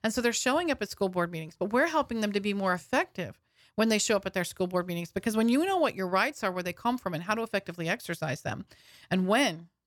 and so they're showing up at school board meetings but we're helping them to be more effective when they show up at their school board meetings, because when you know what your rights are, where they come from, and how to effectively exercise them and when